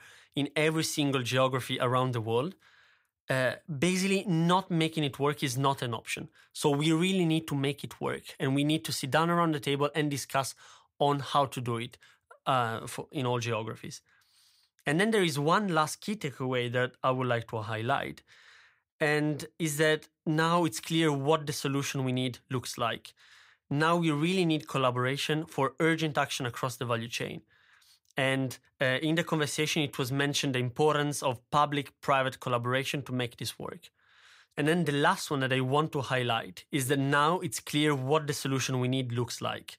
in every single geography around the world, uh, basically not making it work is not an option. So we really need to make it work and we need to sit down around the table and discuss on how to do it uh, for, in all geographies. And then there is one last key takeaway that I would like to highlight and is that now it's clear what the solution we need looks like. Now we really need collaboration for urgent action across the value chain. And uh, in the conversation, it was mentioned the importance of public private collaboration to make this work. And then the last one that I want to highlight is that now it's clear what the solution we need looks like.